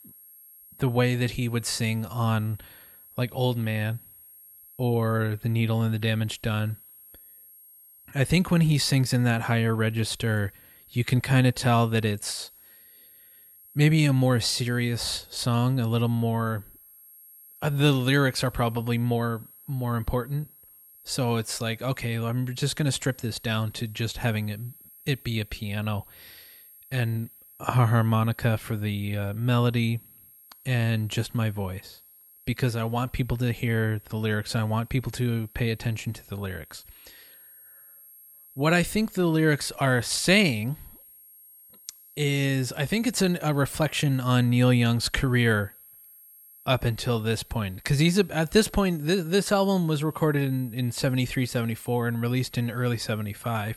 The way that he would sing on, like Old Man, or The Needle and the Damage Done. I think when he sings in that higher register, you can kind of tell that it's maybe a more serious song. A little more, uh, the lyrics are probably more more important. So it's like, okay, well, I'm just gonna strip this down to just having it it be a piano and a harmonica for the uh, melody. And just my voice because I want people to hear the lyrics. And I want people to pay attention to the lyrics. What I think the lyrics are saying is, I think it's an, a reflection on Neil Young's career up until this point. Because he's a, at this point, th- this album was recorded in, in 73, 74 and released in early